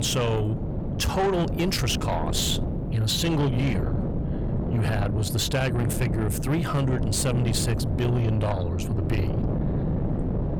so total interest costs in a single year you had was the staggering figure of $376 billion with a b